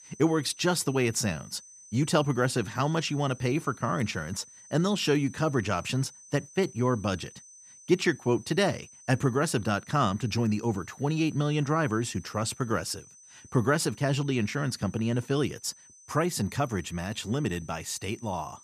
It works just the way it sounds. You tell Progressive how much you want to pay for car insurance, and they'll show you coverage options that fit your budget. Get your quote today at progressive.com to join the over 28 million drivers who trust Progressive. Progressive Casualty Insurance Company and Affiliates. Price and coverage match limited by state law.